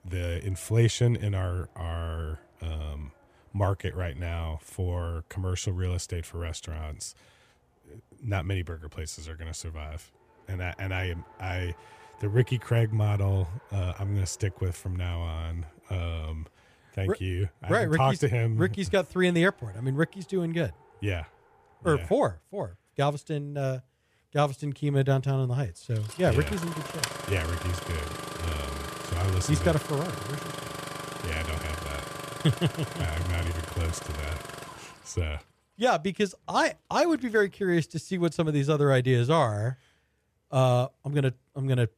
the inflation in our our um market right now for commercial real estate for restaurants, not many burger places are gonna survive. And I and I am I the Ricky Craig model uh I'm gonna stick with from now on. Um thank Rick, you. I right talked to him. Ricky's got three in the airport. I mean, Ricky's doing good. Yeah. Or yeah. four. Four. Galveston, uh Galveston Kima downtown on the Heights. So yeah, yeah, Ricky's in good shape. Yeah, Ricky's good. Um so I listen He's to got it. a Ferrari. Where's your Ferrari? Yeah, I don't have that. I'm not even close to that. So Yeah, because I I would be very curious to see what some of these other ideas are. Uh I'm gonna I'm gonna